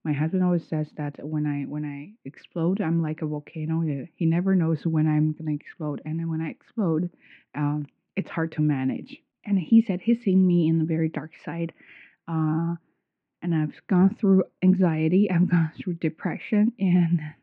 my husband always says that when I when I explode, I'm like a volcano. He never knows when I'm going to explode. And then when I explode, uh, it's hard to manage. And he said, he's seeing me in the very dark side. Uh, and i've gone through anxiety i've gone through depression and